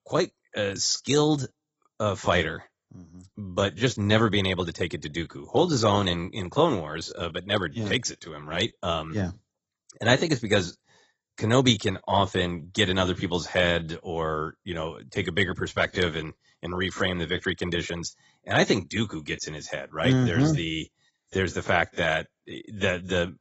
quite a skilled uh, fighter, mm-hmm. but just never being able to take it to Dooku. Holds his own in in Clone Wars, uh, but never yeah. takes it to him, right? Um, yeah, and I think it's because kenobi can often get in other people's head or you know take a bigger perspective and and reframe the victory conditions and i think dooku gets in his head right mm-hmm. there's the there's the fact that that the